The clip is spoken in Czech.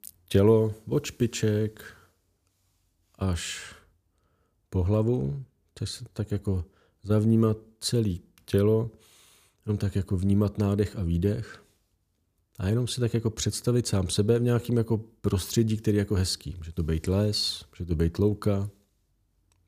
tělo od špiček až po hlavu, tak, tak jako zavnímat celé tělo, jenom tak jako vnímat nádech a výdech. A jenom si tak jako představit sám sebe v nějakém jako prostředí, který je jako hezký. že to být les, může to být louka,